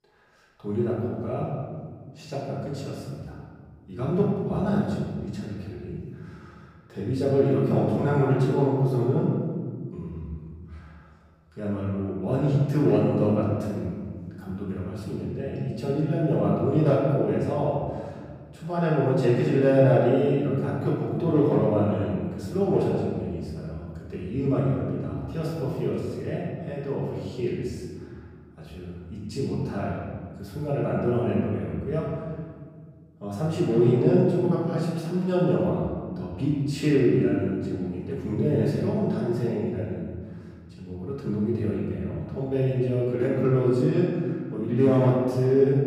돈이다코가 시작과 끝이었습니다. 이 감독 뭐하나요, 지금? 리차드 켈리? 데뷔작을 이렇게 엄청난 거를 찍어 놓고서는 음, 그야말로 원 히트 원더 같은 감독이라고 할수 있는데, 2001년 영화 도니 다코에서 초반에 보면 제이크 질레날이 이렇게 학교 복도를 걸어가는 그 슬로우 모션 장면이 있어요. 그때 이 음악이 흐릅니다. 티어스포피어스의 Head of h e e l s 아주 잊지 못할 그 순간을 만들어낸 노래였고요. 어, 35위는 1983년 영화. 더 빅칠이라는 제목인데 국내에는 새로운 탄생이라는 제목으로 등록이 되어 있네요. 톰 베린저, 글렌 클로즈, 뭐 윌리엄 허트,